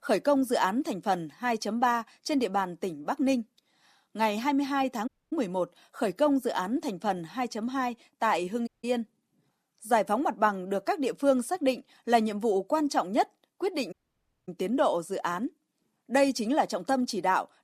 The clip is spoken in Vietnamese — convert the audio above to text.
khởi công dự án thành phần 2.3 trên địa bàn tỉnh Bắc Ninh. Ngày 22 tháng 11 khởi công dự án thành phần 2.2 tại Hưng Yên. Giải phóng mặt bằng được các địa phương xác định là nhiệm vụ quan trọng nhất quyết định tiến độ dự án. Đây chính là trọng tâm chỉ đạo